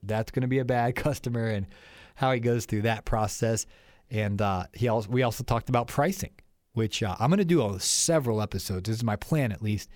that's going to be a bad customer and how he goes through that process and uh, he also we also talked about pricing which uh, i'm going to do uh, several episodes this is my plan at least